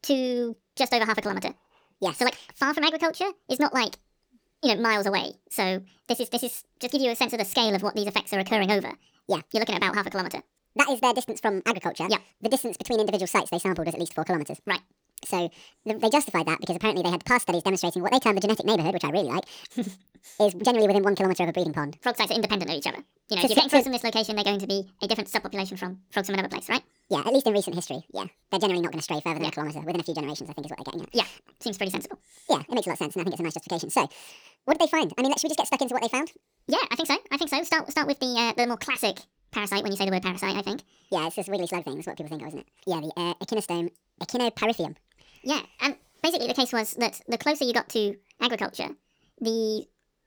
to just over half a kilometer yes so like far from agriculture is not like you know miles away so this is this is just to give you a sense of the scale of what these effects are occurring over yeah you're looking at about half a kilometer that is their distance from agriculture yeah the distance between individual sites they sampled was at least 4 kilometers right so the, they justified that because apparently they had past studies demonstrating what they termed the genetic neighborhood which i really like is generally within 1 kilometer of a breeding pond frog sites are independent of each other you know, to, if you're getting to, frogs to, from this location, they're going to be a different subpopulation from frogs from another place, right? Yeah, at least in recent history. Yeah, they're generally not going to stray further than yeah. a kilometer within a few generations. I think is what they're getting at. Yeah, seems pretty sensible. Yeah, it makes a lot of sense, and I think it's a nice justification. So, what did they find? I mean, let, should we just get stuck into what they found? Yeah, I think so. I think so. Start start with the uh, the more classic parasite. When you say the word parasite, I think. Yeah, it's this wiggly slug thing. That's what people think of, isn't it? Yeah, the uh, echinostome, echinopariphium. Yeah, and basically the case was that the closer you got to agriculture, the